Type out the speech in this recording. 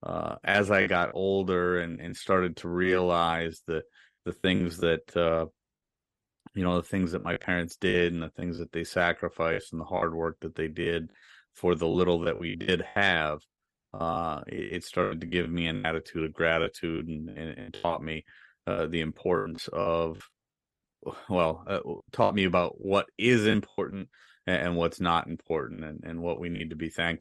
uh, as I got older and, and started to realize the, the things that uh, you know the things that my parents did and the things that they sacrificed and the hard work that they did for the little that we did have, uh, it, it started to give me an attitude of gratitude and, and, and taught me uh, the importance of well uh, taught me about what is important and, and what's not important and, and what we need to be